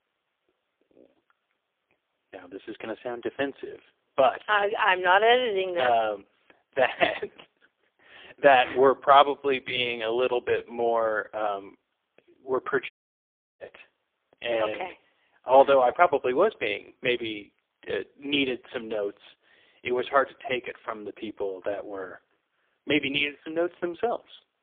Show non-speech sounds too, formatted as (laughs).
now this is going to sound defensive. But uh, I'm not editing this. Um, that (laughs) that we're probably being a little bit more, um, we're projecting bit, and okay. although uh, I probably was being maybe uh, needed some notes, it was hard to take it from the people that were maybe needed some notes themselves. You